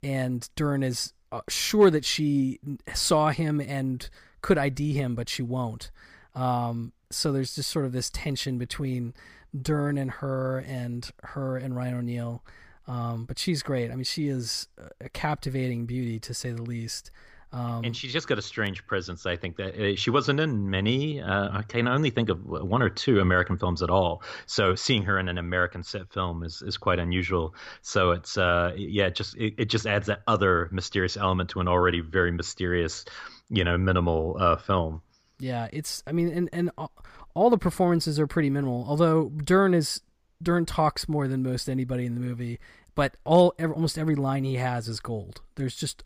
and Dern is sure that she saw him and could ID him, but she won't. Um, so there's just sort of this tension between Dern and her and her and Ryan O'Neill. Um, but she's great. I mean, she is a captivating beauty, to say the least. Um, and she's just got a strange presence. I think that she wasn't in many. Uh, I can only think of one or two American films at all. So seeing her in an American set film is is quite unusual. So it's uh yeah, it just it, it just adds that other mysterious element to an already very mysterious, you know, minimal uh, film. Yeah, it's I mean, and and all the performances are pretty minimal. Although Dern is Dern talks more than most anybody in the movie. But all every, almost every line he has is gold. There's just